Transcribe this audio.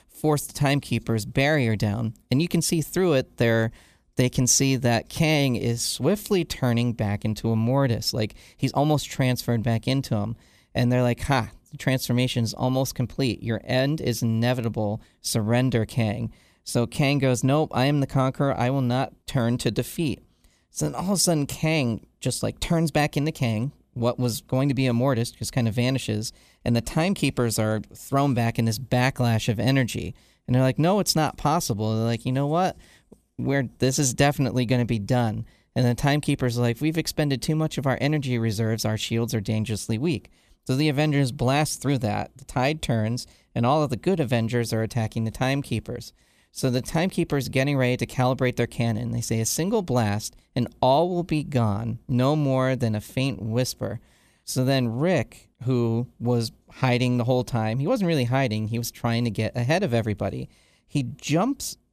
force the Timekeepers barrier down, and you can see through it. They're they can see that Kang is swiftly turning back into a mortise. Like he's almost transferred back into him. And they're like, ha, the transformation is almost complete. Your end is inevitable. Surrender, Kang. So Kang goes, nope, I am the conqueror. I will not turn to defeat. So then all of a sudden, Kang just like turns back into Kang. What was going to be a mortis, just kind of vanishes. And the timekeepers are thrown back in this backlash of energy. And they're like, no, it's not possible. They're like, you know what? where this is definitely going to be done. And the Timekeepers like we've expended too much of our energy reserves. Our shields are dangerously weak. So the Avengers blast through that. The tide turns and all of the good Avengers are attacking the Timekeepers. So the Timekeepers getting ready to calibrate their cannon. They say a single blast and all will be gone, no more than a faint whisper. So then Rick, who was hiding the whole time. He wasn't really hiding, he was trying to get ahead of everybody. He jumps